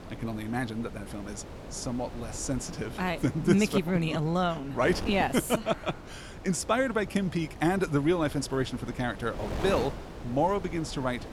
I can only imagine that that film is somewhat less sensitive. than I, this Mickey film, Rooney alone, right? Yes. Inspired by Kim Peek and the real-life inspiration for the character of Bill, Morrow begins to write